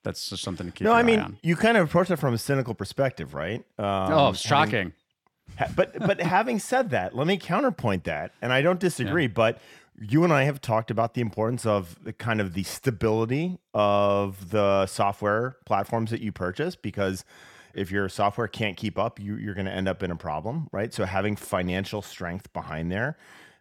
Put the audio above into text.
that's just something to keep no i eye mean on. you kind of approach that from a cynical perspective right um, oh it's shocking having, ha, but but having said that let me counterpoint that and i don't disagree yeah. but you and i have talked about the importance of the kind of the stability of the software platforms that you purchase because if your software can't keep up you, you're going to end up in a problem right so having financial strength behind there